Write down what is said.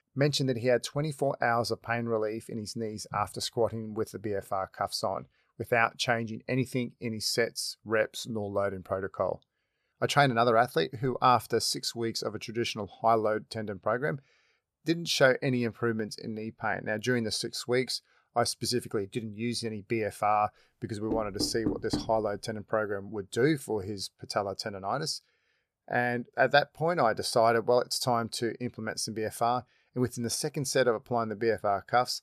mentioned that he had 24 hours of pain relief in his knees after squatting with the bfr cuffs on without changing anything in any his sets reps nor loading protocol i trained another athlete who after six weeks of a traditional high load tendon program didn't show any improvements in knee pain now during the six weeks i specifically didn't use any bfr because we wanted to see what this high load tendon program would do for his patellar tendonitis and at that point I decided, well, it's time to implement some BFR. And within the second set of applying the BFR cuffs,